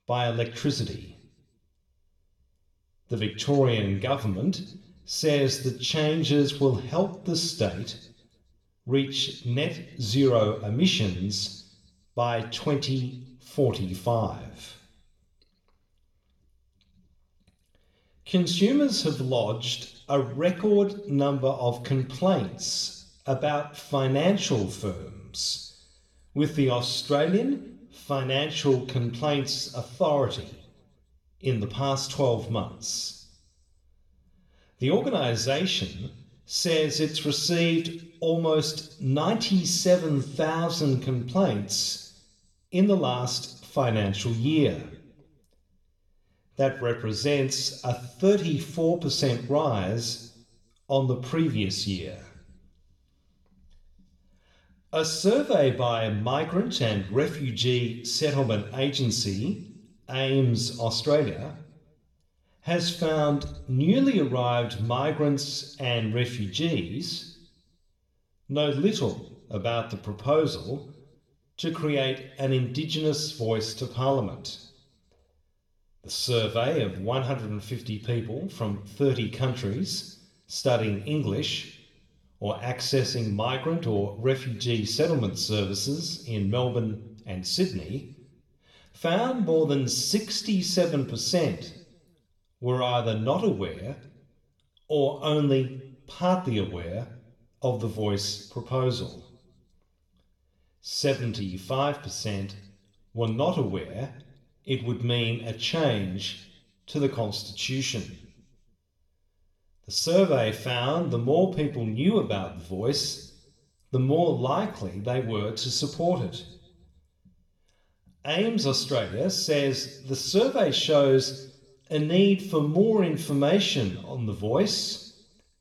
by electricity. The Victorian government says the changes will help the state reach net zero emissions by 2045. Consumers have lodged a record number of complaints about financial firms with the Australian Financial Complaints Authority in the past 12 months The organisation says it's received almost 97,000 complaints in the last financial year that represents a 34% rise on the previous year. A survey by a Migrant and Refugee Settlement Agency Ames Australia has found newly arrived migrants and refugees know little about the proposal to create an Indigenous voice to parliament. A survey of 150 people from 30 countries studying English or accessing migrant or refugee settlement services in Melbourne and Sydney found more than 67% were either not aware or only partly aware of the voice proposal. 75% were not aware. It would mean a change to the Constitution. The survey found the more people knew about the voice, the more likely they were to support it. Ames Australia says the survey shows a need for more information on the voice